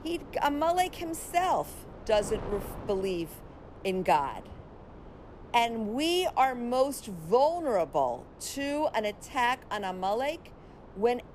amalek himself doesn't re- believe in god and we are most vulnerable to an attack on a malek when